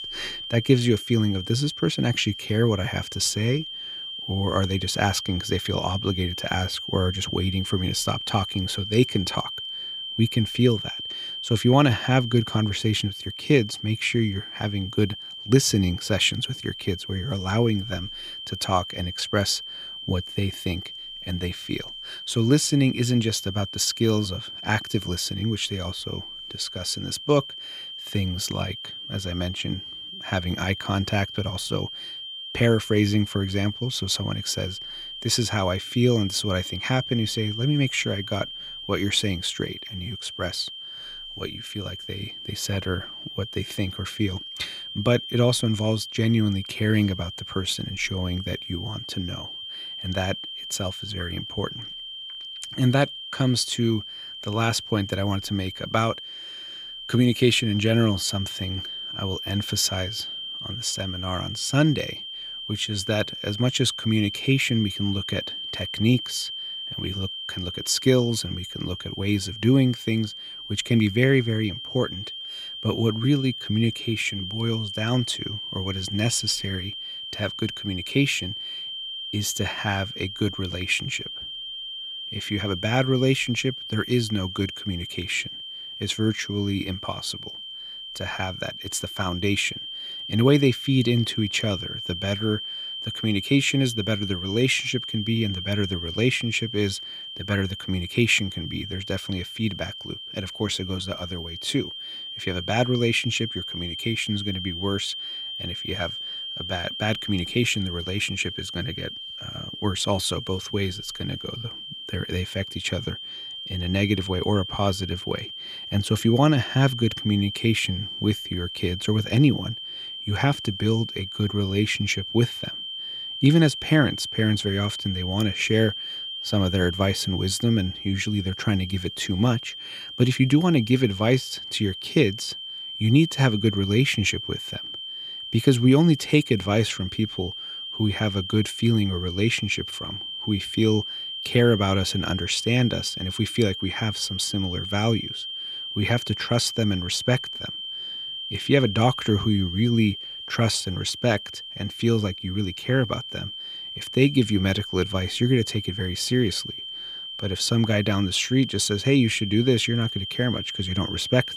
that gives you a feeling of does this person actually care what I have to say, or are they just asking because they feel obligated to ask, or are just waiting for me to stop talking so they can talk? We can feel that. So, if you want to have good conversations with your kids, make sure you're having good listening sessions with your kids where you're allowing them to talk and express what they think and they feel. So, listening isn't just about the skills of active listening, which they also discuss in this book, things like, as I mentioned, having eye contact, but also Paraphrasing, for example. So, someone says, This is how I feel, and this is what I think happened. You say, Let me make sure I got what you're saying straight. And you express what you feel like they, they said or what they think or feel. But it also involves genuinely caring about the person and showing that you want to know. And that itself is very important. And that comes to the last point that I wanted to make about communication in general, something I will emphasize on the seminar on Sunday. Which is that as much as communication we can look at techniques and we look can look at skills and we can look at ways of doing things, which can be very, very important. But what really communication boils down to, or what is necessary to have good communication, is to have a good relationship. If you have a bad relationship, there is no good communication. It's virtually impossible to have that it's the foundation in a way they feed into each other the better the communication is the better the relationship can be and the better the relationship is the better the communication can be there's definitely a feedback loop and of course it goes the other way too if you have a bad relationship your communication is going to be worse and if you have a bad bad communication the relationship is going to get uh, worse also both ways it's going to go though. they affect each other in a negative way or a positive way. And so, if you want to have good communication with your kids or with anyone, you have to build a good relationship with them. Even as parents, parents very often they want to share some of their advice and wisdom, and usually they're trying to give it too much. But if you do want to give advice to your kids, you need to have a good relationship with them. Because we only take advice from people who we have a good feeling or relationship from, who we feel care about us and understand us and if we feel like we have some similar values we have to trust them and respect them if you have a doctor who you really trust and respect and feels like you really care about them if they give you medical advice you're going to take it very seriously but if some guy down the street just says hey you should do this you're not going to care much because you don't respect